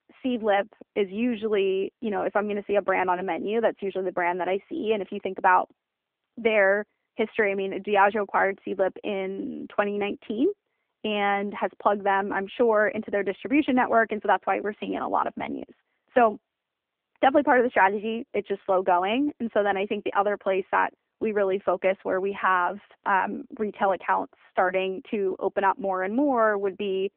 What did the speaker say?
seedlip um, is usually you know if I'm going to see a brand on a menu, that's usually the brand that I see, and if you think about their history i mean diageo acquired clip in 2019 and has plugged them i'm sure into their distribution network and so that's why we're seeing it in a lot of menus so definitely part of the strategy it's just slow going and so then i think the other place that we really focus where we have um, retail accounts starting to open up more and more would be